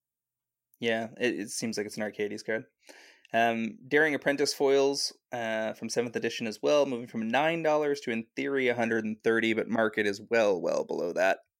Yeah, it, it seems like it's an Arcades card. Um, Daring Apprentice foils uh, from 7th edition as well, moving from $9 to, in theory, $130, but market is well, well below that.